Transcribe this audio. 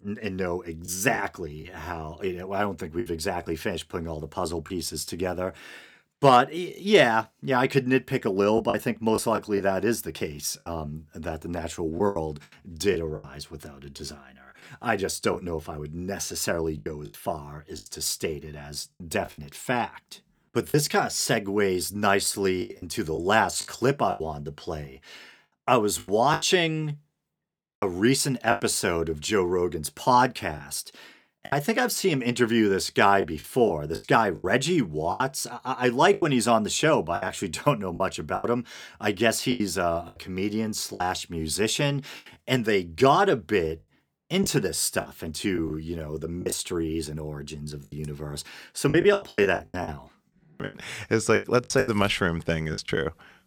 and know exactly how, you know, I don't think we've exactly finished putting all the puzzle pieces together. But yeah, yeah, I could nitpick a little, but I think most likely that is the case um, that the natural world did arise without a designer. I just don't know if I would necessarily go as far as to state it as definite fact. But this kind of segues nicely into the last clip I wanted to play. I was watching a recent episode of joe rogan's podcast and i think i've seen him interview this guy before this guy reggie watts i, I like when he's on the show but i actually don't know much about him i guess he's a-, a comedian slash musician and they got a bit into this stuff into you know the mysteries and origins of the universe so maybe i'll play that now it's like let's say the mushroom thing is true